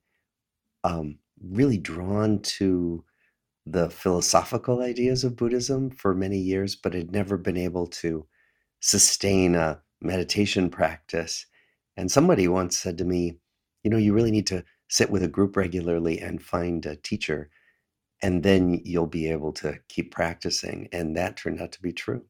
um, really drawn to the philosophical ideas of Buddhism for many years, but had never been able to. Sustain a meditation practice. And somebody once said to me, You know, you really need to sit with a group regularly and find a teacher, and then you'll be able to keep practicing. And that turned out to be true.